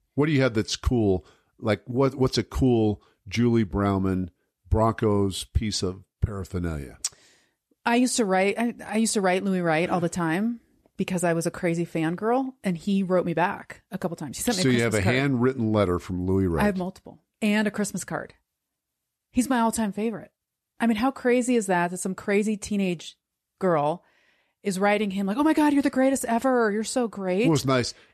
what do you have that's cool? Like what? What's a cool Julie Brownman Broncos piece of? Paraphernalia. I used to write. I, I used to write Louis Wright all the time because I was a crazy fangirl, and he wrote me back a couple times. He sent me. So a Christmas you have a card. handwritten letter from Louis Wright. I have multiple and a Christmas card. He's my all-time favorite. I mean, how crazy is that? That some crazy teenage girl. Is writing him like, "Oh my God, you're the greatest ever! You're so great." It was nice.